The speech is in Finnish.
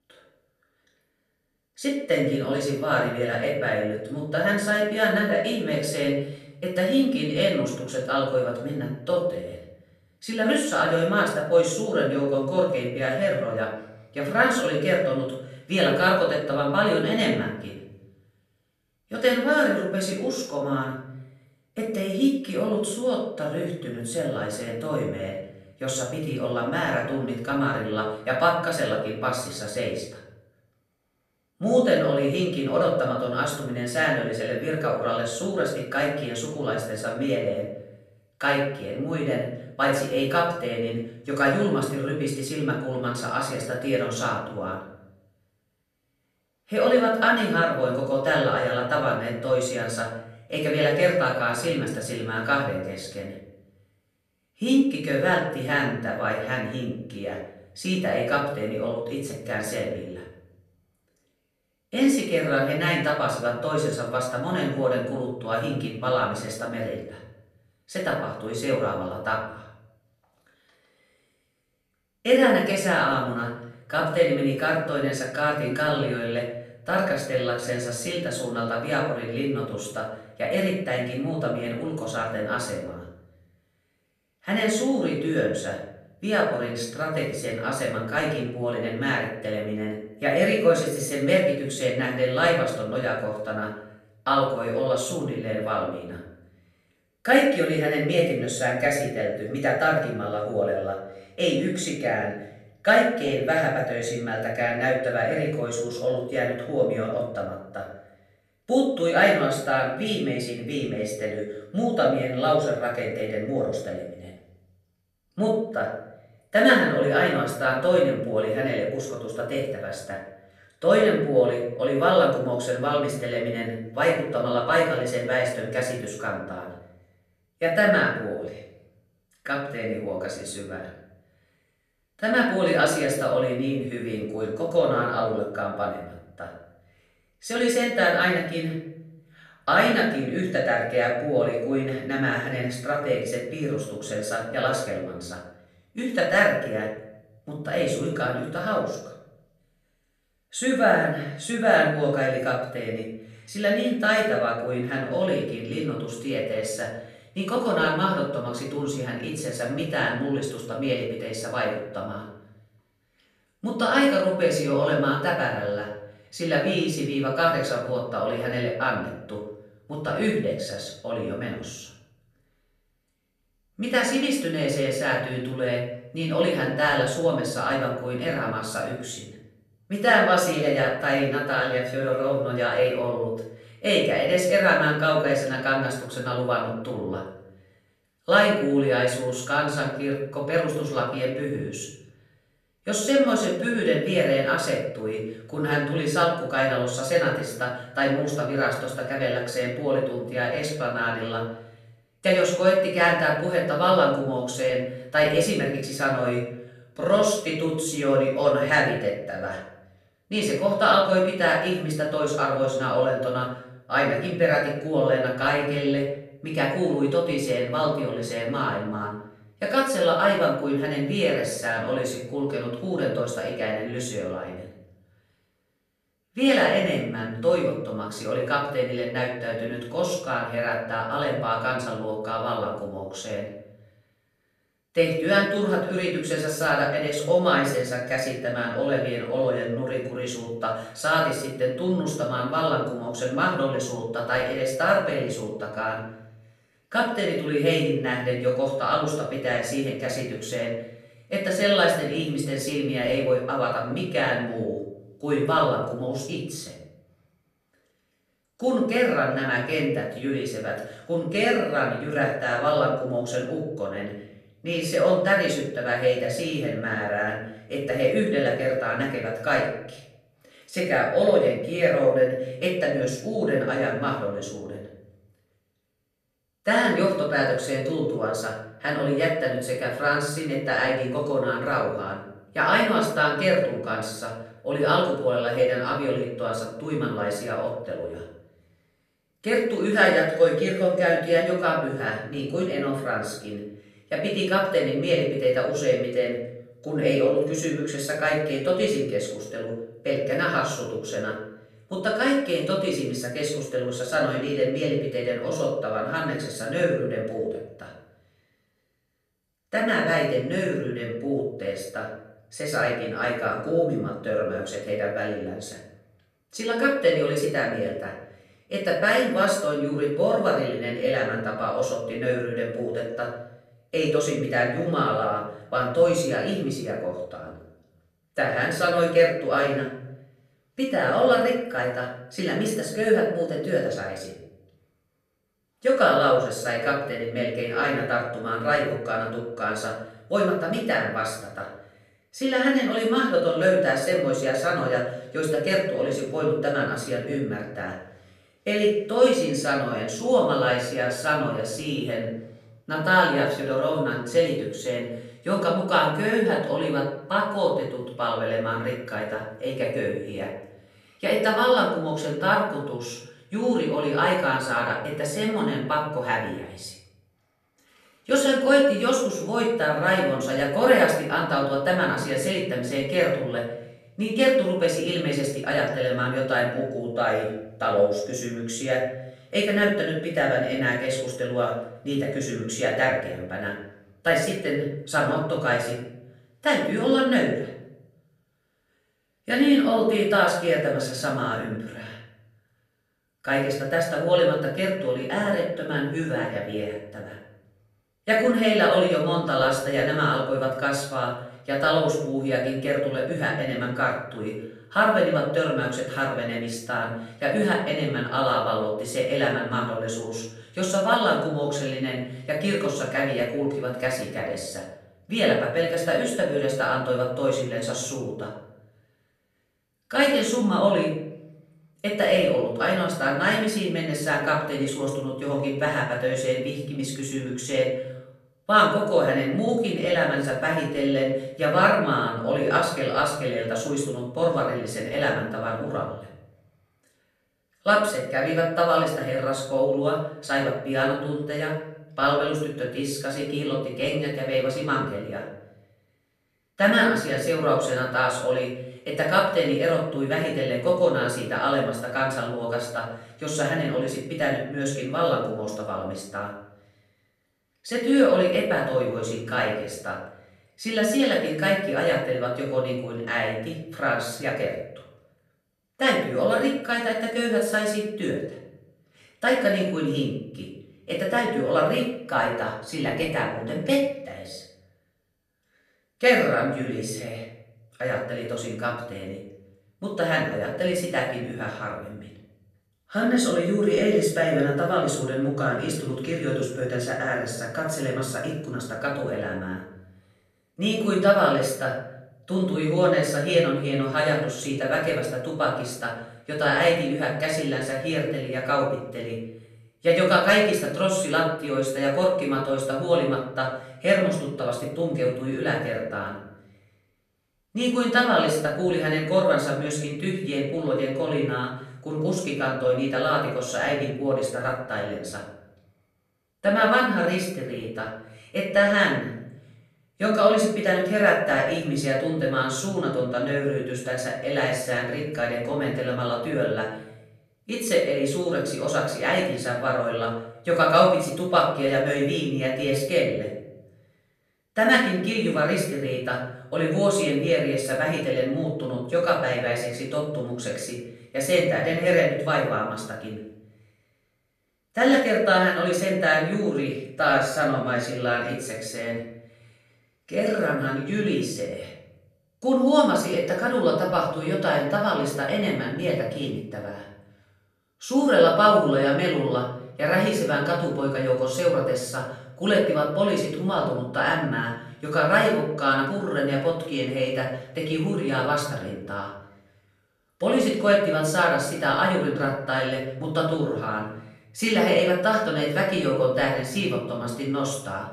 Sittenkin olisi Vaari vielä epäillyt, mutta hän sai pian nähdä ihmeekseen, että Hinkin ennustukset alkoivat mennä toteen, sillä Ryssa ajoi maasta pois suuren joukon korkeimpia herroja, ja Frans oli kertonut vielä karkotettavan paljon enemmänkin. Joten Vaari rupesi uskomaan, ettei hinkki ollut suotta ryhtynyt sellaiseen toimeen, jossa piti olla määrä tunnit kamarilla ja pakkasellakin passissa seista. Muuten oli hinkin odottamaton astuminen säännölliselle virkauralle suuresti kaikkien sukulaistensa mieleen, kaikkien muiden, paitsi ei kapteenin, joka julmasti rypisti silmäkulmansa asiasta tiedon saatuaan. He olivat ani harvoin koko tällä ajalla tavanneet toisiansa, eikä vielä kertaakaan silmästä silmään kahden kesken. Hinkkikö vältti häntä vai hän hinkkiä? Siitä ei kapteeni ollut itsekään selvillä. Ensi kerran he näin tapasivat toisensa vasta monen vuoden kuluttua hinkin palaamisesta meriltä. Se tapahtui seuraavalla tapaa. Eräänä kesäaamuna kapteeni meni karttoinensa kaartin kallioille tarkastellaksensa siltä suunnalta Viaporin linnotusta ja erittäinkin muutamien ulkosaarten asemaa. Hänen suuri työnsä, Viaporin strategisen aseman kaikinpuolinen määritteleminen ja erikoisesti sen merkitykseen nähden laivaston nojakohtana, alkoi olla suunnilleen valmiina. Kaikki oli hänen mietinnössään käsitelty, mitä tarkimmalla huolella, ei yksikään, Kaikkein vähäpätöisimmältäkään näyttävä erikoisuus ollut jäänyt huomioon ottamatta puuttui ainoastaan viimeisin viimeistely muutamien lauserakenteiden muodosteleminen mutta tämähän oli ainoastaan toinen puoli hänelle uskotusta tehtävästä toinen puoli oli vallankumouksen valmisteleminen vaikuttamalla paikallisen väestön käsityskantaan ja tämä puoli kapteeni huokasi syvään Tämä puoli asiasta oli niin hyvin kuin kokonaan alullekaan panematta. Se oli sentään ainakin, ainakin yhtä tärkeä puoli kuin nämä hänen strategiset piirustuksensa ja laskelmansa. Yhtä tärkeä, mutta ei suinkaan yhtä hauska. Syvään, syvään huokaili kapteeni, sillä niin taitava kuin hän olikin linnotustieteessä, niin kokonaan mahdottomaksi tunsi hän itsensä mitään mullistusta mielipiteissä vaikuttamaan. Mutta aika rupesi jo olemaan täpärällä, sillä viisi viiva kahdeksan vuotta oli hänelle annettu, mutta yhdeksäs oli jo menossa. Mitä sivistyneeseen säätyyn tulee, niin oli hän täällä Suomessa aivan kuin erämaassa yksin. Mitään Vasileja tai Natalia Fjodorovnoja ei ollut – eikä edes erämään kaukaisena kangastuksena luvannut tulla. Lainkuuliaisuus, kansankirkko, perustuslakien pyhyys. Jos semmoisen pyhyyden viereen asettui, kun hän tuli salkkukainalossa senatista tai muusta virastosta kävelläkseen puolituntia esplanaadilla, ja jos koetti kääntää puhetta vallankumoukseen, tai esimerkiksi sanoi, prostituutio on hävitettävä, niin se kohta alkoi pitää ihmistä toisarvoisena olentona, ainakin peräti kuolleena kaikelle, mikä kuului totiseen valtiolliseen maailmaan, ja katsella aivan kuin hänen vieressään olisi kulkenut 16-ikäinen lyseolainen. Vielä enemmän toivottomaksi oli kapteenille näyttäytynyt koskaan herättää alempaa kansanluokkaa vallankumoukseen tehtyään turhat yrityksensä saada edes omaisensa käsittämään olevien olojen nurinkurisuutta, saati sitten tunnustamaan vallankumouksen mahdollisuutta tai edes tarpeellisuuttakaan. Kapteeni tuli heihin nähden jo kohta alusta pitäen siihen käsitykseen, että sellaisten ihmisten silmiä ei voi avata mikään muu kuin vallankumous itse. Kun kerran nämä kentät jylisevät, kun kerran jyrähtää vallankumouksen ukkonen, niin se on tärisyttävä heitä siihen määrään, että he yhdellä kertaa näkevät kaikki, sekä olojen kierouden että myös uuden ajan mahdollisuuden. Tähän johtopäätökseen tultuansa hän oli jättänyt sekä Franssin että äidin kokonaan rauhaan, ja ainoastaan Kertun kanssa oli alkupuolella heidän avioliittoansa tuimanlaisia otteluja. Kerttu yhä jatkoi kirkonkäyntiän joka pyhä, niin kuin Eno Franskin. Ja piti kapteenin mielipiteitä useimmiten, kun ei ollut kysymyksessä kaikkein totisin keskustelu, pelkkänä hassutuksena, mutta kaikkein totisimmissa keskusteluissa sanoi niiden mielipiteiden osoittavan hanneksessa nöyryyden puutetta. Tämä väite nöyryyden puutteesta se saikin aikaan kuumimmat törmäykset heidän välillänsä. Sillä kapteeni oli sitä mieltä, että päinvastoin juuri porvarillinen elämäntapa osoitti nöyryyden puutetta, ei tosin mitään jumalaa, vaan toisia ihmisiä kohtaan. Tähän sanoi Kerttu aina, pitää olla rikkaita, sillä mistä köyhät muuten työtä saisi. Joka lause sai kapteenin melkein aina tarttumaan raivokkaana tukkaansa, voimatta mitään vastata, sillä hänen oli mahdoton löytää semmoisia sanoja, joista Kerttu olisi voinut tämän asian ymmärtää. Eli toisin sanoen suomalaisia sanoja siihen... Natalia Fjodorovnan selitykseen, jonka mukaan köyhät olivat pakotetut palvelemaan rikkaita eikä köyhiä. Ja että vallankumouksen tarkoitus juuri oli aikaan saada, että semmoinen pakko häviäisi. Jos hän koetti joskus voittaa raivonsa ja koreasti antautua tämän asian selittämiseen Kertulle, niin Kerttu rupesi ilmeisesti ajattelemaan jotain puku- tai talouskysymyksiä eikä näyttänyt pitävän enää keskustelua niitä kysymyksiä tärkeämpänä. Tai sitten sanoa tokaisi, täytyy olla nöyrä. Ja niin oltiin taas kiertämässä samaa ympyrää. Kaikesta tästä huolimatta kerttu oli äärettömän hyvä ja viehättävä. Ja kun heillä oli jo monta lasta ja nämä alkoivat kasvaa ja talouspuuhiakin kertulle yhä enemmän karttui, Harvenivat törmäykset harvenemistaan ja yhä enemmän alaa vallotti se elämän mahdollisuus, jossa vallankumouksellinen ja kirkossa käviä kulkivat käsi kädessä. Vieläpä pelkästä ystävyydestä antoivat toisillensa suuta. Kaiken summa oli, että ei ollut ainoastaan naimisiin mennessään kapteeni suostunut johonkin vähäpätöiseen vihkimiskysymykseen, vaan koko hänen muukin elämänsä vähitellen ja varmaan oli askel askeleelta suistunut porvarillisen elämäntavan uralle. Lapset kävivät tavallista herraskoulua, saivat pianotunteja, palvelustyttö tiskasi, kiillotti kengät ja veivasi mankelia. Tämän asian seurauksena taas oli, että kapteeni erottui vähitellen kokonaan siitä alemmasta kansanluokasta, jossa hänen olisi pitänyt myöskin vallankumousta valmistaa. Se työ oli epätoivoisin kaikesta, sillä sielläkin kaikki ajattelivat joko niin kuin äiti, Frans ja Kerttu. Täytyy olla rikkaita, että köyhät saisi työtä. Taikka niin kuin hinkki, että täytyy olla rikkaita, sillä ketä muuten pettäisi. Kerran jylise, ajatteli tosin kapteeni, mutta hän ajatteli sitäkin yhä harvemmin. Hannes oli juuri eilispäivänä tavallisuuden mukaan istunut kirjoituspöytänsä ääressä katselemassa ikkunasta katuelämää. Niin kuin tavallista, tuntui huoneessa hienon hieno hajahdus siitä väkevästä tupakista, jota äiti yhä käsillänsä hierteli ja kaupitteli, ja joka kaikista trossilattioista ja korkkimatoista huolimatta hermostuttavasti tunkeutui yläkertaan. Niin kuin tavallista kuuli hänen korvansa myöskin tyhjien pullojen kolinaa, kun kuski kantoi niitä laatikossa äidin puodista rattaillensa. Tämä vanha ristiriita, että hän, jonka olisi pitänyt herättää ihmisiä tuntemaan suunatonta nöyryytystänsä eläessään rikkaiden komentelemalla työllä, itse eli suureksi osaksi äitinsä varoilla, joka kaupitsi tupakkia ja möi viiniä ties Tämäkin kiljuva ristiriita oli vuosien vieressä vähitellen muuttunut jokapäiväiseksi tottumukseksi ja sentään herännyt vaivaamastakin. Tällä kertaa hän oli sentään juuri taas sanomaisillaan itsekseen. Kerranhan ylisee. Kun huomasi, että kadulla tapahtui jotain tavallista enemmän mieltä kiinnittävää. Suurella pauhulla ja melulla ja rähisevän katupoikajoukon seuratessa kulettivat poliisit humaltunutta ämmää, joka raivokkaana purren ja potkien heitä teki hurjaa vastarintaa. Poliisit koettivat saada sitä ajurin rattaille, mutta turhaan, sillä he eivät tahtoneet väkijoukon tähden siivottomasti nostaa.